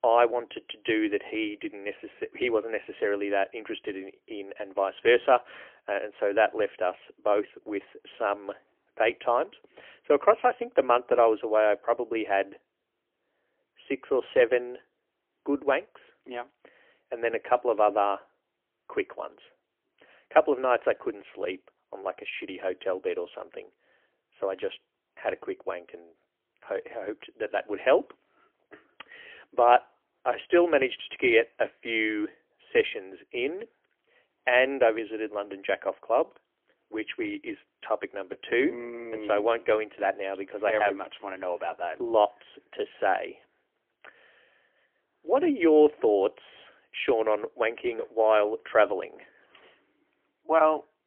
I wanted to do that he didn't necessarily, he wasn't necessarily that interested in, in, and vice versa. And so that left us both with some bait times. So across, I think, the month that I was away, I probably had six or seven good wanks. Yeah. And then a couple of other. Quick ones. A couple of nights I couldn't sleep on like a shitty hotel bed or something, so I just had a quick wank and ho- hoped that that would help. But I still managed to get a few sessions in, and I visited London Jackoff Club, which we is topic number two, mm. and so I won't go into that now because Very I have much want to know about that. Lots to say. What are your thoughts? sean on wanking while travelling well